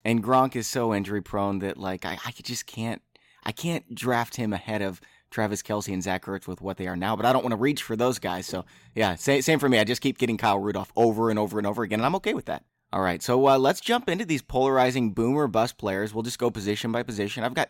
and Gronk is so injury prone that like i i just can't i can't draft him ahead of Travis Kelsey and Zach Ertz with what they are now but i don't want to reach for those guys so yeah same same for me i just keep getting Kyle Rudolph over and over and over again and i'm okay with that all right, so uh, let's jump into these polarizing Boomer Bust players. We'll just go position by position. I've got